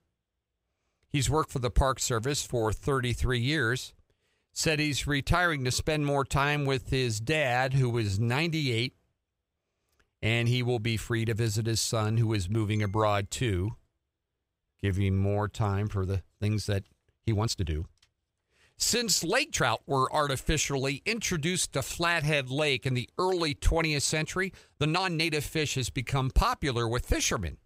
He's worked for the Park Service for 33 years, said he's retiring to spend more time with his dad, who is 98, and he will be free to visit his son, who is moving abroad too, giving more time for the things that he wants to do. Since lake trout were artificially introduced to Flathead Lake in the early 20th century, the non-native fish has become popular with fishermen